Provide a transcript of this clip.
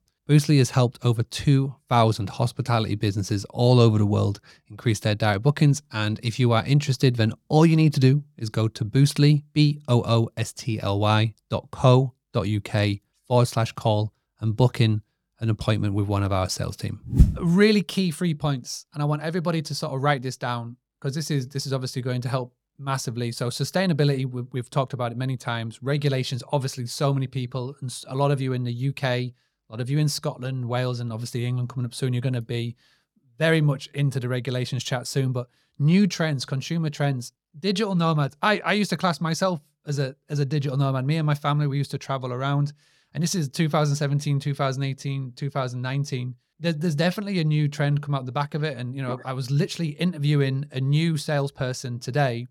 boostly has helped over 2000 hospitality businesses all over the world increase their direct bookings and if you are interested then all you need to do is go to Boostly, boostly.co.uk forward slash call and book in an appointment with one of our sales team really key three points and i want everybody to sort of write this down because this is this is obviously going to help massively so sustainability we've, we've talked about it many times regulations obviously so many people and a lot of you in the uk a lot of you in Scotland, Wales and obviously England coming up soon you're going to be very much into the regulations chat soon but new trends, consumer trends, digital nomads I, I used to class myself as a, as a digital nomad me and my family we used to travel around and this is 2017, 2018, 2019. There, there's definitely a new trend come out the back of it and you know I was literally interviewing a new salesperson today.